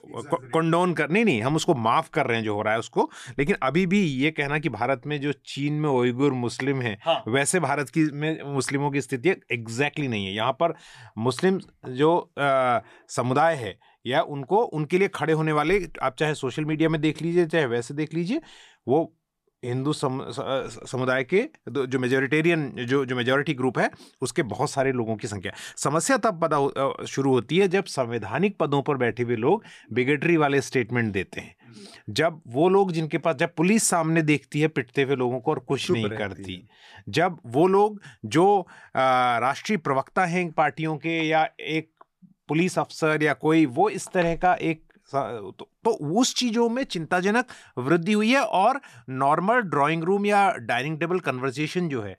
exactly. Condone कर नहीं नहीं हम उसको माफ़ कर रहे हैं जो हो रहा है उसको लेकिन अभी भी ये कहना कि भारत में जो चीन में ओइगुर मुस्लिम हैं huh. वैसे भारत की में मुस्लिमों की स्थिति एग्जैक्टली exactly नहीं है यहाँ पर मुस्लिम जो आ, समुदाय है या उनको उनके लिए खड़े होने वाले आप चाहे सोशल मीडिया में देख लीजिए चाहे वैसे देख लीजिए वो हिंदू सम, समुदाय के जो मेजोरिटेरियन जो जो मेजोरिटी ग्रुप है उसके बहुत सारे लोगों की संख्या समस्या तब पदा हो, शुरू होती है जब संवैधानिक पदों पर बैठे हुए लोग बिगेटरी वाले स्टेटमेंट देते हैं जब वो लोग जिनके पास जब पुलिस सामने देखती है पिटते हुए लोगों को और कुछ नहीं करती जब वो लोग जो राष्ट्रीय प्रवक्ता हैं पार्टियों के या एक पुलिस अफसर या कोई वो इस तरह का एक तो, तो उस चीजों में चिंताजनक वृद्धि हुई है और नॉर्मल ड्राइंग रूम या डाइनिंग टेबल कन्वर्सेशन जो है